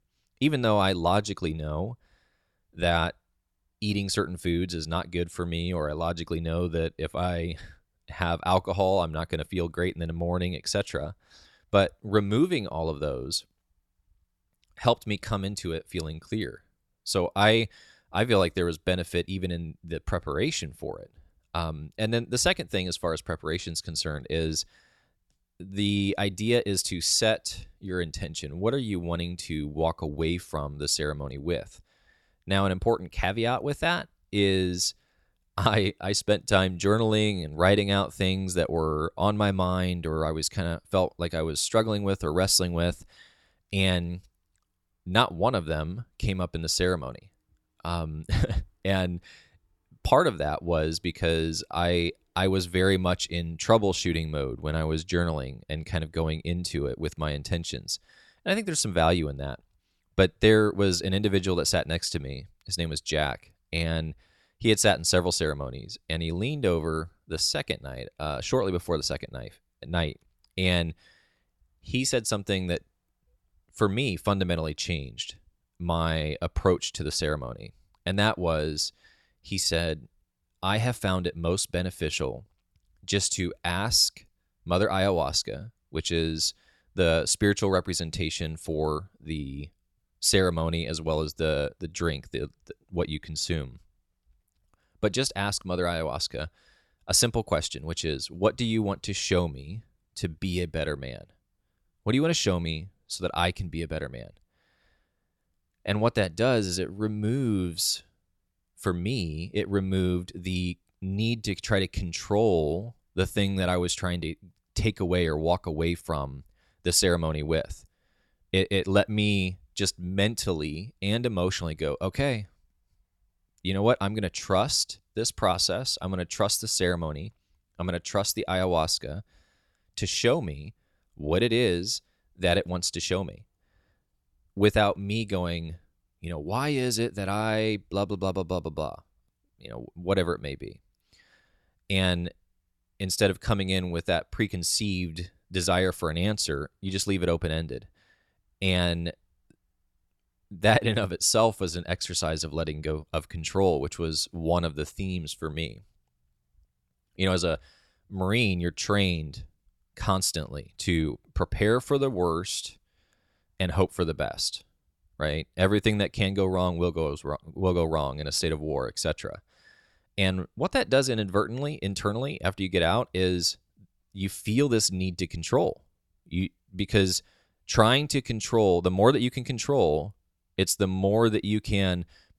even though I logically know that eating certain foods is not good for me, or I logically know that if I have alcohol, I'm not going to feel great in the morning, etc. But removing all of those helped me come into it feeling clear. So I I feel like there was benefit even in the preparation for it, um, and then the second thing, as far as preparation is concerned, is the idea is to set your intention. What are you wanting to walk away from the ceremony with? Now, an important caveat with that is, I I spent time journaling and writing out things that were on my mind, or I was kind of felt like I was struggling with or wrestling with, and not one of them came up in the ceremony. Um, and part of that was because I I was very much in troubleshooting mode when I was journaling and kind of going into it with my intentions, and I think there's some value in that. But there was an individual that sat next to me. His name was Jack, and he had sat in several ceremonies. And he leaned over the second night, uh, shortly before the second knife night, night, and he said something that for me fundamentally changed. My approach to the ceremony. And that was, he said, I have found it most beneficial just to ask Mother Ayahuasca, which is the spiritual representation for the ceremony as well as the, the drink, the, the what you consume. But just ask Mother Ayahuasca a simple question, which is, What do you want to show me to be a better man? What do you want to show me so that I can be a better man? And what that does is it removes, for me, it removed the need to try to control the thing that I was trying to take away or walk away from the ceremony with. It, it let me just mentally and emotionally go, okay, you know what? I'm going to trust this process. I'm going to trust the ceremony. I'm going to trust the ayahuasca to show me what it is that it wants to show me without me going you know why is it that i blah blah blah blah blah blah blah you know whatever it may be and instead of coming in with that preconceived desire for an answer you just leave it open ended and that in of itself was an exercise of letting go of control which was one of the themes for me you know as a marine you're trained constantly to prepare for the worst and hope for the best, right? Everything that can go wrong will go will go wrong in a state of war, etc. And what that does inadvertently, internally, after you get out, is you feel this need to control. You because trying to control the more that you can control, it's the more that you can